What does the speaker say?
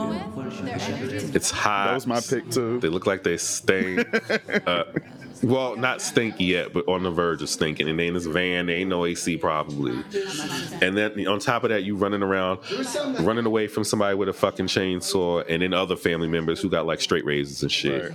It's hot. That was my pick too. They look like they stink. Uh, Well, not stink yet, but on the verge of stinking. And they in this van. They ain't no AC probably. And then on top of that, you running around, running away from somebody with a fucking chainsaw, and then other family members who got like straight razors and shit.